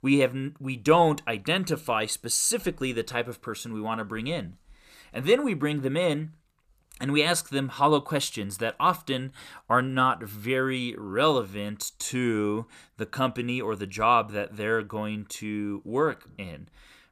We have we don't identify specifically the type of person we want to bring in. And then we bring them in and we ask them hollow questions that often are not very relevant to the company or the job that they're going to work in.